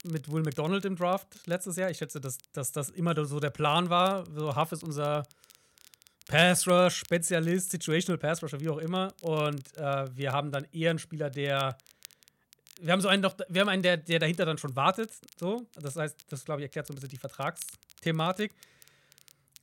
mit Will McDonald im Draft letztes Jahr. Ich schätze, dass das immer so der Plan war. So Huff ist unser. Pass Rush, Spezialist, Situational Pass Rusher, wie auch immer. Und äh, wir haben dann eher einen Spieler, der. Wir haben so einen doch, wir haben einen, der, der dahinter dann schon wartet. So. Das heißt, das, glaube ich, erklärt so ein bisschen die Vertragsthematik.